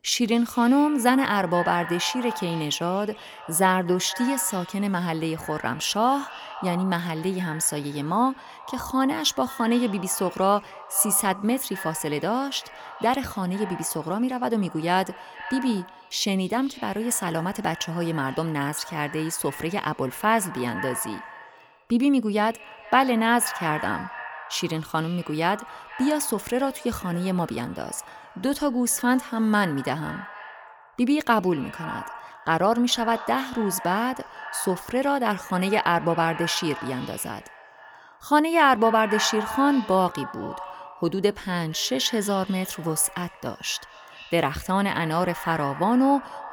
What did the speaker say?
شیرین خانم زن ارباب شیر زردشتی ساکن محله خرمشاه، یعنی محله همسایه ما که خانه اش با خانه بیبی بی, بی سقرا 300 متری فاصله داشت، در خانه بیبی بی, بی سغرا می رود و میگوید بیبی شنیدم که برای سلامت بچه های مردم نظر کرده ای سفره ابوالفضل بیاندازی. بیبی میگوید بله نظر کردم. شیرین خانم میگوید بیا سفره را توی خانه ما بیانداز دو تا گوسفند هم من میدهم بیبی قبول میکند قرار میشود ده روز بعد سفره را در خانه ارباورد شیر بیاندازد خانه ارباورد شیرخان باقی بود حدود پنج شش هزار متر وسعت داشت درختان انار فراوان و